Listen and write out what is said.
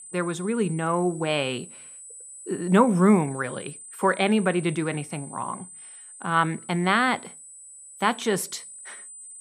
there was really no way no room really for anybody to do anything wrong um, and that that just